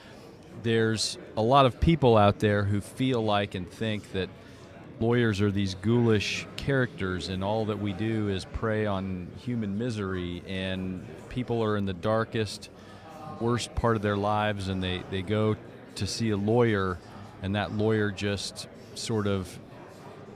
There's a lot of people out there who feel like and think that. Lawyers are these ghoulish characters, and all that we do is prey on human misery. And people are in the darkest, worst part of their lives, and they, they go to see a lawyer, and that lawyer just sort of